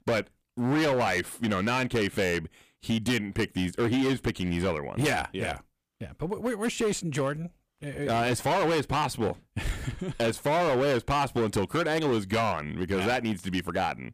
but real life you know non-k-fabe he didn't pick these, or he is picking these other ones. Yeah, yeah, yeah. yeah. But where's Jason Jordan? Uh, as far away as possible. as far away as possible until Kurt Angle is gone because yeah. that needs to be forgotten.